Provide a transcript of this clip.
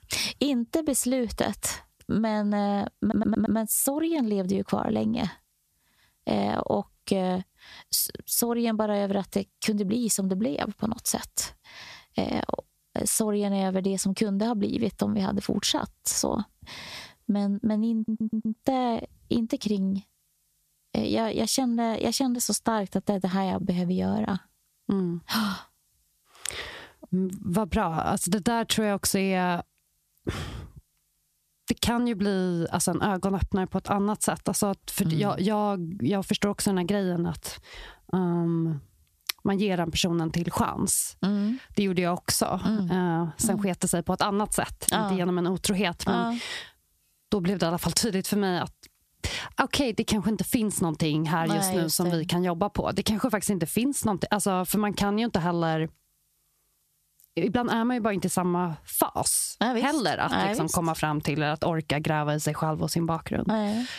Inte beslutet. Men, men sorgen levde ju kvar länge. Eh, och, Sorgen bara över att det kunde bli som det blev på något sätt. Eh, och sorgen är över det som kunde ha blivit om vi hade fortsatt. Så. Men, men inte, inte kring... Eh, jag, jag, kände, jag kände så starkt att det är det här jag behöver göra. Mm. Oh. Mm, vad bra. Alltså, det där tror jag också är... Det kan ju bli alltså, en ögonöppnare på ett annat sätt. Alltså, att för... mm. jag, jag, jag förstår också den här grejen. Att Um, man ger den personen till chans. Mm. Det gjorde jag också. Mm. Uh, sen mm. skete det sig på ett annat sätt. Aa. Inte genom en otrohet. Men då blev det i alla fall tydligt för mig att okej, okay, det kanske inte finns någonting här Nej, just nu just som vi kan jobba på. Det kanske faktiskt inte finns någonting. Alltså, för man kan ju inte heller... Ibland är man ju bara inte i samma fas ja, heller att ja, liksom ja, komma fram till eller att orka gräva i sig själv och sin bakgrund. Ja,